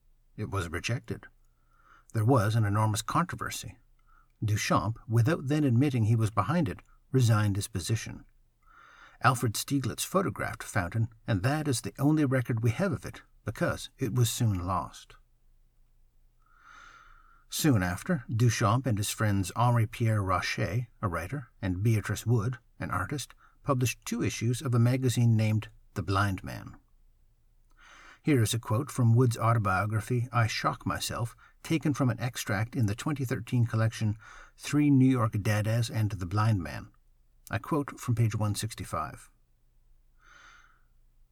It was rejected. There was an enormous controversy. Duchamp, without then admitting he was behind it, resigned his position. Alfred Stieglitz photographed Fountain, and that is the only record we have of it, because it was soon lost. Soon after, Duchamp and his friends Henri Pierre Rocher, a writer, and Beatrice Wood, an artist, published two issues of a magazine named The Blind Man. Here is a quote from Wood's autobiography, I Shock Myself, taken from an extract in the 2013 collection, Three New York Dada's and The Blind Man. I quote from page